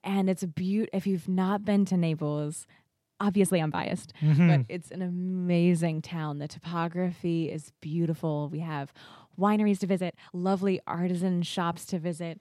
and it's a beautiful if you've not been to naples obviously i'm biased mm-hmm. but it's an amazing town the topography is beautiful we have wineries to visit lovely artisan shops to visit